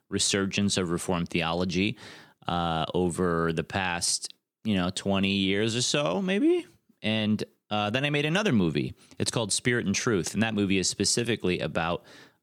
resurgence of Reformed theology uh over the past, you know, twenty years or so, maybe. And uh, then i made another movie it's called spirit and truth and that movie is specifically about